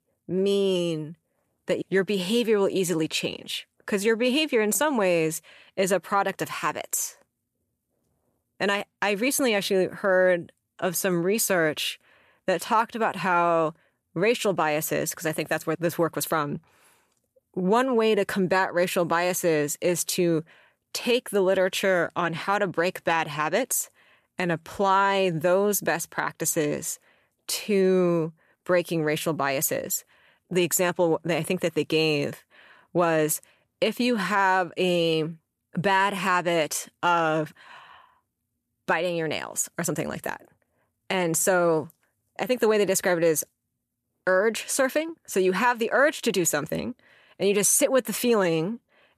mean that your behavior will easily change. Because your behavior in some ways is a product of habits. And I, I recently actually heard of some research that talked about how racial biases because i think that's where this work was from one way to combat racial biases is to take the literature on how to break bad habits and apply those best practices to breaking racial biases the example that i think that they gave was if you have a bad habit of biting your nails or something like that and so i think the way they describe it is Urge surfing. So, you have the urge to do something and you just sit with the feeling